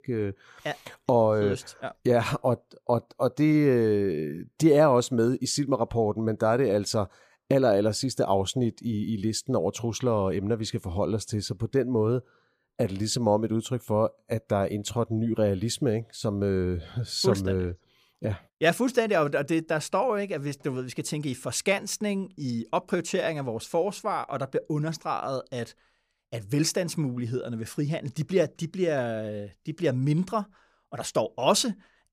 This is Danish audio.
Ja, og, for øst. Ja. ja. og, og, og det, det er også med i Silmar-rapporten, men der er det altså aller, aller sidste afsnit i, i listen over trusler og emner, vi skal forholde os til, så på den måde, er det ligesom om et udtryk for at der er indtrådt en ny realisme, ikke? som øh, som øh, ja. ja fuldstændig, og det, der står ikke, at hvis du ved, vi skal tænke i forskansning, i opprioritering af vores forsvar, og der bliver understreget at at velstandsmulighederne ved frihandel, de bliver de bliver de bliver mindre, og der står også